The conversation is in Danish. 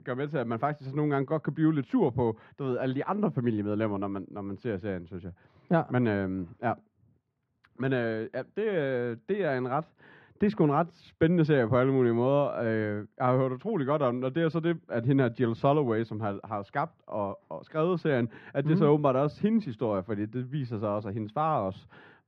gør, med til, at man faktisk nogle gange godt kan blive lidt sur på du ved, alle de andre familiemedlemmer, når man, når man ser serien, synes jeg. Ja. Men, øh, ja. Men øh, ja, det, øh, det er en ret... Det er sgu en ret spændende serie på alle mulige måder. Jeg har hørt utrolig godt om den. og det er så det, at hende her Jill Soloway, som har, har skabt og, og skrevet serien, at det er mm. så åbenbart også hendes historie, fordi det viser sig også, at hendes far også